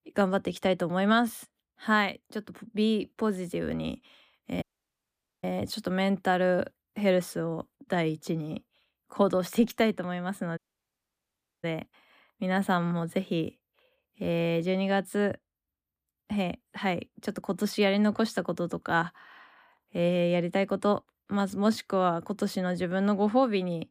頑張っていきたいと思います。はいちょっと B ポジティブにえちょっとメンタルヘルスを第一に行動していきたいと思いますので皆さんも是非12月。へはいちょっと今年やり残したこととか、えー、やりたいことまずもしくは今年の自分のご褒美に